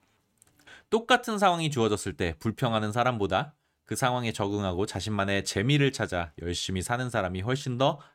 똑같은 상황이 주어졌을 때 불평하는 사람보다 그 상황에 적응하고 자신만의 재미를 찾아 열심히 사는 사람이 훨씬 더